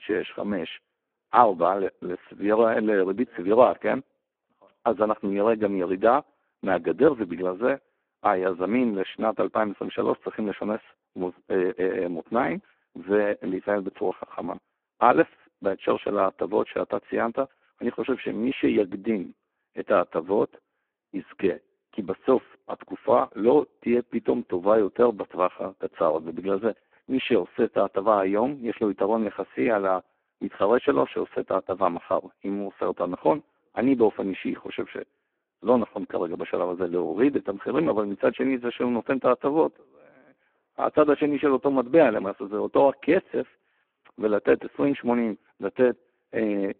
5, 4 לריבית סבירה, כן? אז אנחנו נראה גם ירידה מהגדר ובגלל זה... היזמים לשנת 2023 צריכים לשונס מוז... מותניים ולהתנהל בצורה חכמה. א', בהתשר של ההטבות שאתה ציינת, אני חושב שמי שיקדים את ההטבות יזכה, כי בסוף התקופה לא תהיה פתאום טובה יותר בטווח הקצר, ובגלל זה מי שעושה את ההטבה היום, יש לו יתרון יחסי על המתחרה שלו שעושה את ההטבה מחר. אם הוא עושה אותה נכון, אני באופן אישי חושב ש... לא נכון כרגע בשלב הזה להוריד את המחירים, אבל מצד שני זה שהוא נותן את ההטבות, אז... הצד השני של אותו מטבע למעשה זה אותו הכסף, ולתת 20-80, לתת